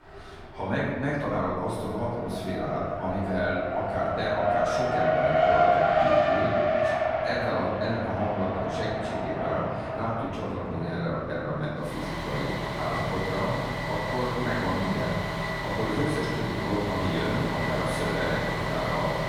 Ha meg, megtalálod azt az atmoszférát, amivel akár te, akár sok ember rajtad kívül, és evel az, ennek a hangulatnak a segítségével rá tud csatlakozni erre, erre a metafizikai állapotra akkor megvan minden. Akkor az összes többi dolog, ami jön, akár a szöveg, akár a